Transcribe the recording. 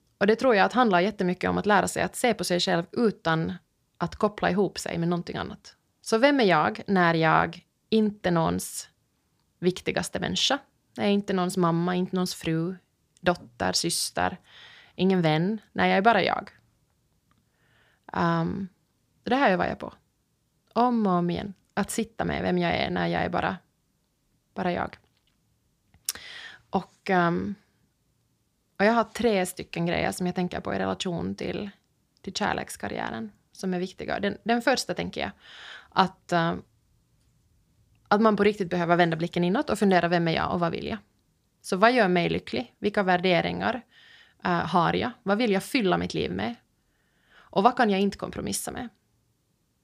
och det tror jag att handlar jättemycket om att lära sig att se på sig själv utan att koppla ihop sig med någonting annat. Så vem är jag när jag inte är nåns viktigaste människa? När jag inte är nåns mamma, inte någons fru, dotter, syster, ingen vän. När jag är bara jag. Um, det här är vad jag är på. Om och om igen. Att sitta med vem jag är när jag är bara, bara jag. Och... Um, och jag har tre stycken grejer som jag tänker på i relation till, till kärlekskarriären. Som är viktiga. Den, den första tänker jag. Att, uh, att man på riktigt behöver vända blicken inåt och fundera vem är jag och vad vill jag? Så vad gör mig lycklig? Vilka värderingar uh, har jag? Vad vill jag fylla mitt liv med? Och vad kan jag inte kompromissa med?